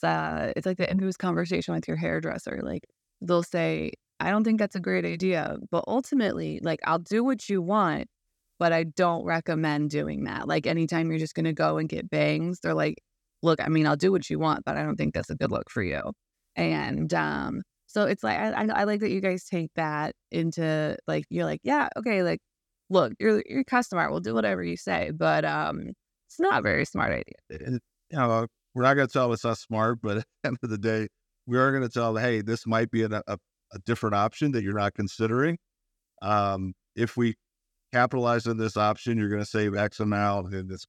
uh, it's like the infamous conversation with your hairdresser. Like they'll say, I don't think that's a great idea, but ultimately like I'll do what you want, but I don't recommend doing that. Like anytime you're just going to go and get bangs, they're like, look, I mean, I'll do what you want, but I don't think that's a good look for you. And, um, so it's like i i like that you guys take that into like you're like yeah okay like look your you're customer will do whatever you say but um it's not a very smart idea and, you know we're not going to tell us how smart but at the end of the day we are going to tell hey this might be a, a, a different option that you're not considering um if we capitalize on this option you're going to save x amount and it's